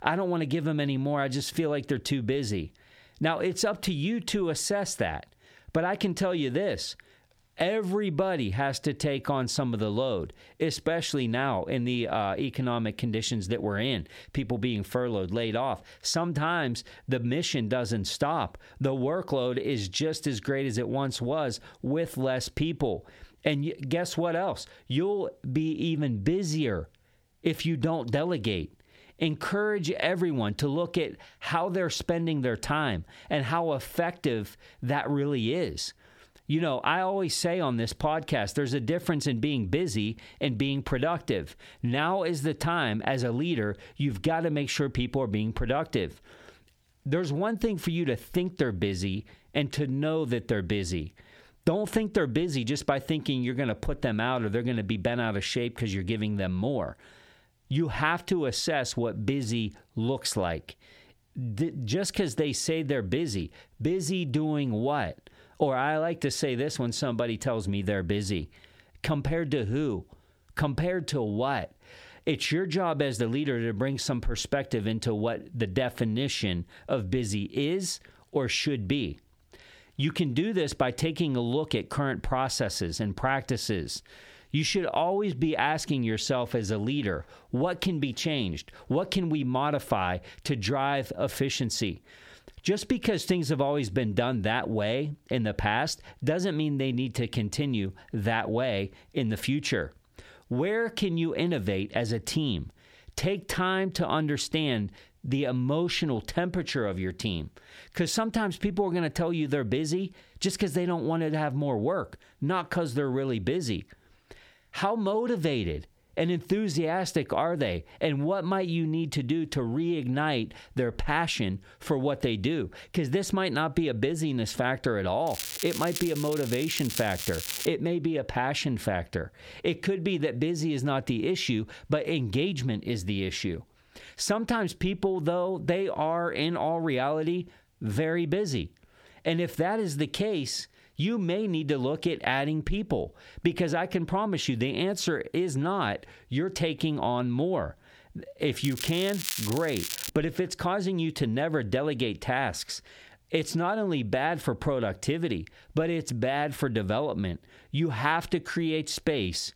"I don't want to give them any more. I just feel like they're too busy." Now it's up to you to assess that, but I can tell you this: everybody has to take on some of the load, especially now in the uh, economic conditions that we're in people being furloughed, laid off. Sometimes the mission doesn't stop. The workload is just as great as it once was, with less people. And guess what else? You'll be even busier. If you don't delegate, encourage everyone to look at how they're spending their time and how effective that really is. You know, I always say on this podcast there's a difference in being busy and being productive. Now is the time as a leader, you've got to make sure people are being productive. There's one thing for you to think they're busy and to know that they're busy. Don't think they're busy just by thinking you're going to put them out or they're going to be bent out of shape because you're giving them more. You have to assess what busy looks like. Just because they say they're busy, busy doing what? Or I like to say this when somebody tells me they're busy. Compared to who? Compared to what? It's your job as the leader to bring some perspective into what the definition of busy is or should be. You can do this by taking a look at current processes and practices. You should always be asking yourself as a leader, what can be changed? What can we modify to drive efficiency? Just because things have always been done that way in the past doesn't mean they need to continue that way in the future. Where can you innovate as a team? Take time to understand the emotional temperature of your team because sometimes people are going to tell you they're busy just because they don't want to have more work, not because they're really busy. How motivated? And enthusiastic are they? And what might you need to do to reignite their passion for what they do? Because this might not be a busyness factor at all. It might be a motivation factor. It may be a passion factor. It could be that busy is not the issue, but engagement is the issue. Sometimes people, though, they are in all reality very busy. And if that is the case, you may need to look at adding people. Because I can promise you the answer is not you're taking on more. If you can, great. But if it's causing you to never delegate tasks, it's not only bad for productivity, but it's bad for development. You have to create space